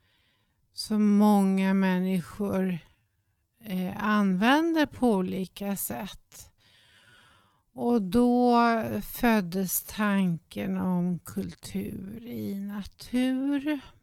som många människor använder på olika sätt. Och Då föddes tanken om kultur i natur.